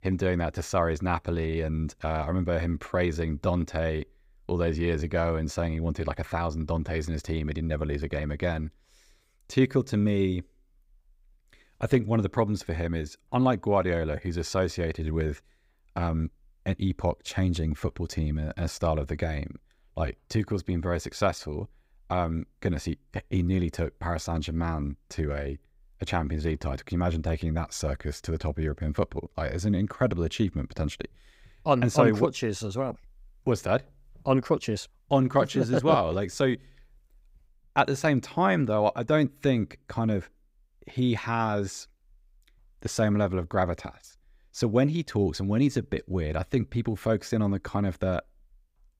him doing that to Sari's Napoli, and uh, I remember him praising Dante all those years ago and saying he wanted like a thousand Dantes in his team and he'd never lose a game again. tuchel to me, I think one of the problems for him is, unlike Guardiola, who's associated with, um, an epoch changing football team and style of the game. Like Tuchel's been very successful. Um, Gonna see, he, he nearly took Paris Saint Germain to a, a Champions League title. Can you imagine taking that circus to the top of European football? Like, it's an incredible achievement potentially. On and so, on crutches as well. What's that? On crutches. On crutches as well. Like, so at the same time, though, I don't think kind of he has the same level of gravitas. So when he talks and when he's a bit weird, I think people focus in on the kind of the